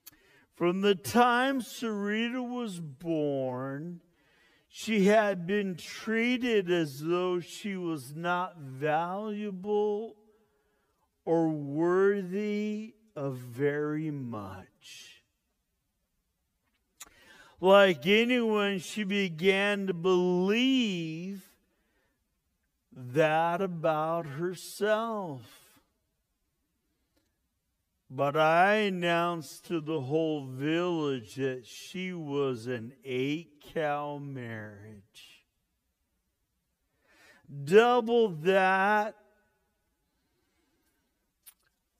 From the time Sarita was born, she had been treated as though she was not valuable or worthy of very much. Like anyone, she began to believe that about herself. But I announced to the whole village that she was an eight cow marriage, double that